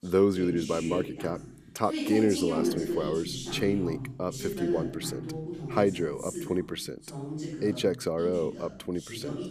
Those are leaders by market cap. Top gainers in the last 24 hours Chainlink up 51%, Hydro up 20%, HXRO up